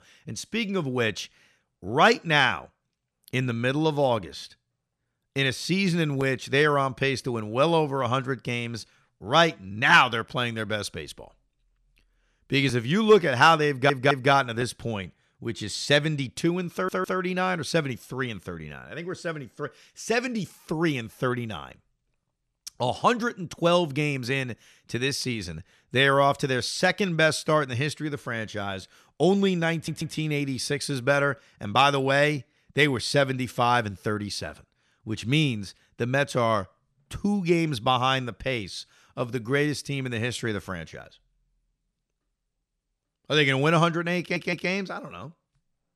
and speaking of which right now in the middle of august in a season in which they are on pace to win well over 100 games, right now they're playing their best baseball. Because if you look at how they've gotten to this point, which is 72 and 39 or 73 and 39, I think we're 73, 73 and 39, 112 games in to this season, they are off to their second best start in the history of the franchise. Only 1986 is better. And by the way, they were 75 and 37, which means. The Mets are two games behind the pace of the greatest team in the history of the franchise. Are they going to win 108 games? I don't know.